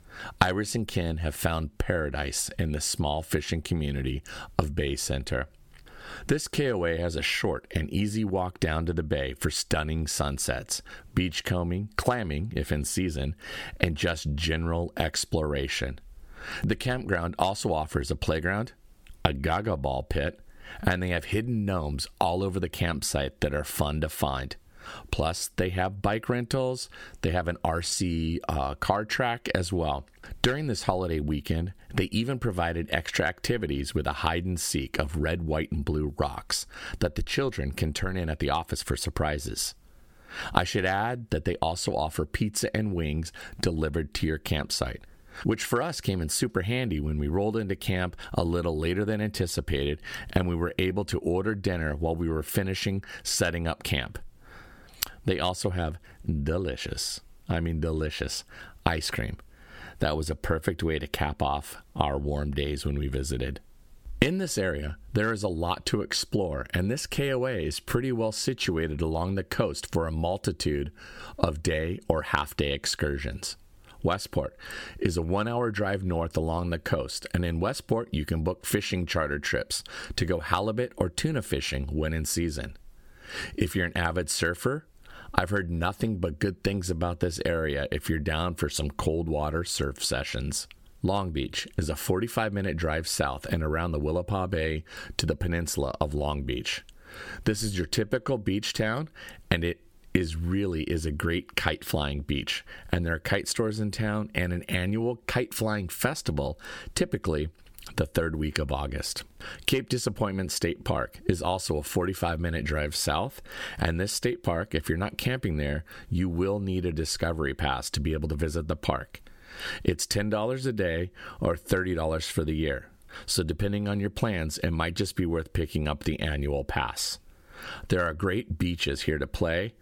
Iris and Ken have found paradise in the small fishing community of Bay Center. This KOA has a short and easy walk down to the bay for stunning sunsets. Beachcombing, clamming, if in season, and just general exploration. The campground also offers a playground, a gaga ball pit, and they have hidden gnomes all over the campsite that are fun to find. Plus, they have bike rentals, they have an RC uh, car track as well. During this holiday weekend, they even provided extra activities with a hide and seek of red, white, and blue rocks that the children can turn in at the office for surprises. I should add that they also offer pizza and wings delivered to your campsite, which for us came in super handy when we rolled into camp a little later than anticipated and we were able to order dinner while we were finishing setting up camp. They also have delicious, I mean delicious ice cream. That was a perfect way to cap off our warm days when we visited in this area. There is a lot to explore, and this KOA is pretty well situated along the coast for a multitude of day or half day excursions. Westport is a one hour drive north along the coast, and in Westport, you can book fishing charter trips to go halibut or tuna fishing when in season. If you're an avid surfer, I've heard nothing but good things about this area if you're down for some cold water surf sessions. Long Beach is a 45 minute drive south and around the Willapa Bay to the peninsula of long beach this is your typical beach town and it is really is a great kite flying beach and there are kite stores in town and an annual kite flying festival typically the third week of august cape disappointment state park is also a 45 minute drive south and this state park if you're not camping there you will need a discovery pass to be able to visit the park it's $10 a day or $30 for the year so, depending on your plans, it might just be worth picking up the annual pass. There are great beaches here to play,